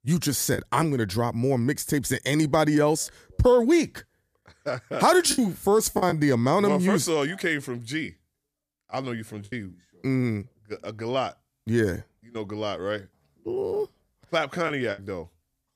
You just said, I'm gonna drop more mixtapes than anybody else per week. How did you first find the amount well, of music? You first saw you came from G. I know you from G. Mm. G a Galat. Yeah. You know Galat, right? Ooh. Clap Cognac though.